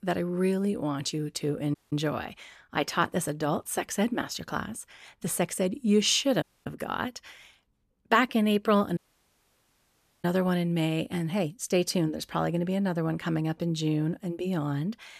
that I really want you to enjoy. I taught this adult sex ed masterclass, the sex ed you should have got back in April, another one in May, and hey, stay tuned. There's probably going to be another one coming up in June and beyond.